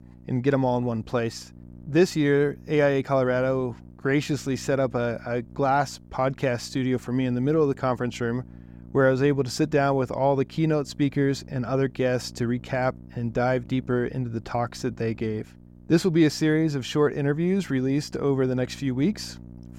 and get them all in one place. This year, AIA Colorado Graciously set up a, a glass podcast studio for me in the middle of the conference room, where I was able to sit down with all the keynote speakers and other guests to recap and dive deeper into the talks that they gave. This will be a series of short interviews released over the next few weeks.